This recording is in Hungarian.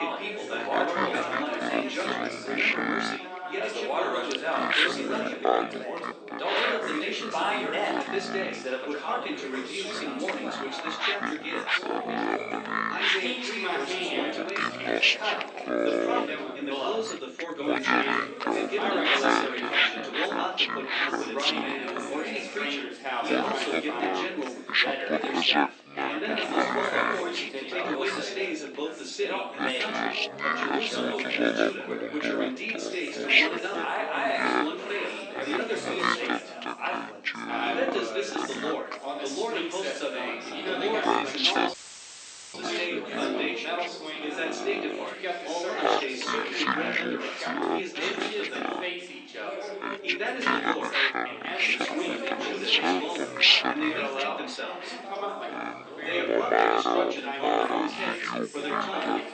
mai napig, amikor a különböző és jól állóképességi erő, mint olimpiai súlyemelés, erőemelés, a gimnasztika, amit magyar inkább a saját esős edzés rendszereként fordíthatnánk, és akkor ezeknek az előnyeit tudjuk ötvözni. Ez volt az alap gondolata a CrossFitnek, ugye ennek mögé tettek egy elég rendszerbe foglalt háttérfilozófiát, illetve egy ténylegesen összerakott rendszert, ami szerint Ma már ez egy